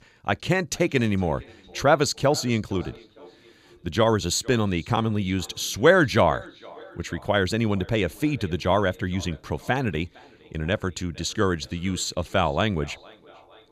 I can't take it anymore. Travis Kelsey included. The jar is a spin on the commonly used swear jar, which requires anyone to pay a fee to the jar after using profanity in an effort to discourage the use of foul language.